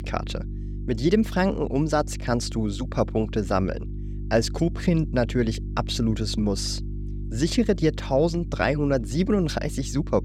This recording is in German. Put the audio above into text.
Mit jedem Franken Umsatz kannst du Superpunkte sammeln. Als Coop-Kind natürlich absolutes Muss. Sichere dir 1337